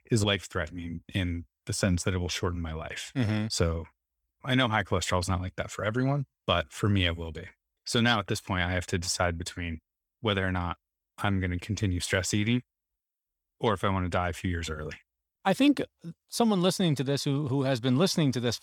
is life threatening in the sense that it will shorten my life. Mm-hmm. So I know high cholesterol is not like that for everyone, but for me, it will be. So now at this point, I have to decide between whether or not I'm going to continue stress eating or if I want to die a few years early i think someone listening to this who, who has been listening to this